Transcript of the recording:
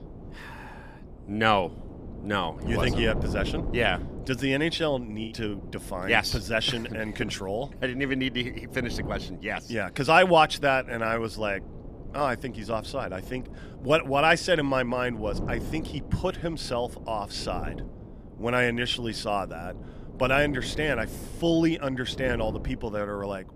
No, no. He you wasn't. think he had possession? Yeah. Does the NHL need to define yes. possession and control? I didn't even need to h- finish the question. Yes. Yeah, cuz I watched that and I was like, "Oh, I think he's offside." I think what what I said in my mind was, "I think he put himself offside when I initially saw that." But I understand, I fully understand all the people that are like,